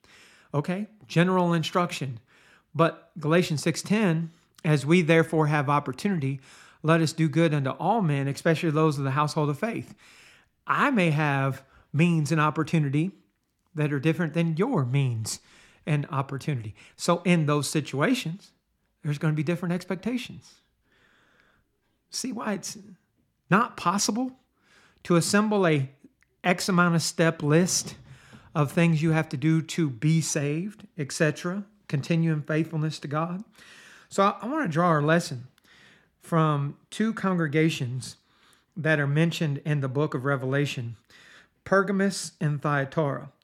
okay general instruction but galatians 6:10 as we therefore have opportunity let us do good unto all men especially those of the household of faith i may have means and opportunity that are different than your means and opportunity so in those situations there's going to be different expectations see why it's not possible to assemble a X amount of step list of things you have to do to be saved, etc., continuing faithfulness to God. So I, I want to draw our lesson from two congregations that are mentioned in the book of Revelation: Pergamus and Thyatira.